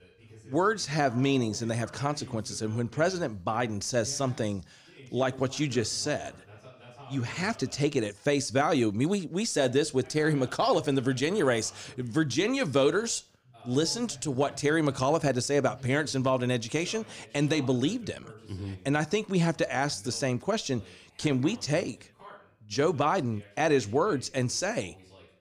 words have meanings and they have consequences. And when President Biden says something like what you just said, you have to take it at face value. I mean, we we said this with Terry McAuliffe in the Virginia race. Virginia voters. Listened to what Terry McAuliffe had to say about parents involved in education and they believed him. Mm-hmm. And I think we have to ask the same question Can we take Joe Biden at his words and say